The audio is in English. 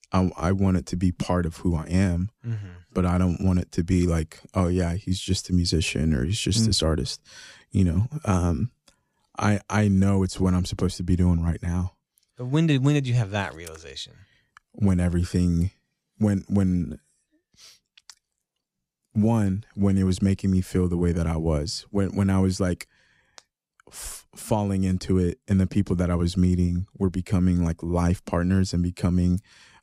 i, I want it to be part of who i am mm-hmm. but i don't want it to be like oh yeah he's just a musician or he's just mm-hmm. this artist you know um, i i know it's what i'm supposed to be doing right now but when did when did you have that realization when everything, when, when one, when it was making me feel the way that I was, when, when I was like f- falling into it and the people that I was meeting were becoming like life partners and becoming,